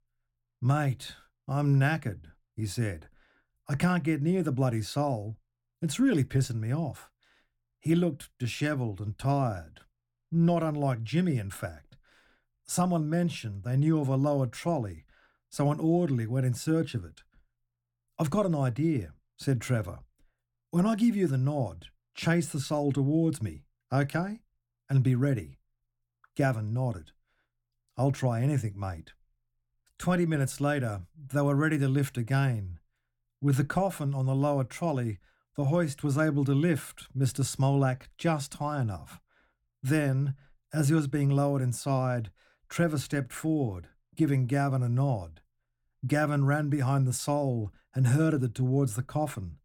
Mate, I'm knackered, he said. I can't get near the bloody soul. It's really pissing me off. He looked dishevelled and tired, not unlike Jimmy, in fact. Someone mentioned they knew of a lower trolley, so an orderly went in search of it. I've got an idea, said Trevor. When I give you the nod, chase the soul towards me, OK? And be ready. Gavin nodded. I'll try anything, mate twenty minutes later they were ready to lift again. with the coffin on the lower trolley the hoist was able to lift mr smolak just high enough. then as he was being lowered inside trevor stepped forward giving gavin a nod gavin ran behind the soul and herded it towards the coffin